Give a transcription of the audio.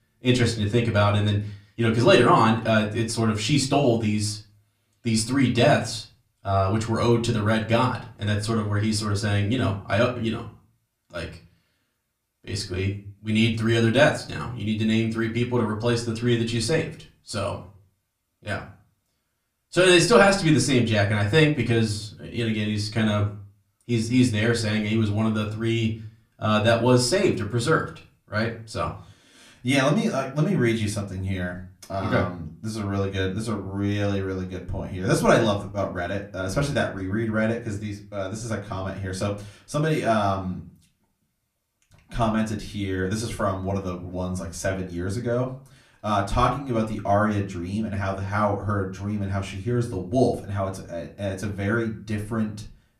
interesting to think about. And then, you know, because later on, uh, it's sort of she stole these these three deaths, uh, which were owed to the Red God, and that's sort of where he's sort of saying, you know, I you know, like basically. We need three other deaths now. You need to name three people to replace the three that you saved. So, yeah. So it still has to be the same Jack and I think because you know again he's kind of he's he's there saying he was one of the three uh, that was saved or preserved, right? So, yeah, let me uh, let me read you something here. Um okay. this is a really good this is a really really good point here. This is what I love about Reddit, uh, especially that reread Reddit because these uh, this is a comment here. So, somebody um commented here this is from one of the ones like seven years ago uh talking about the Arya dream and how the how her dream and how she hears the wolf and how it's a, it's a very different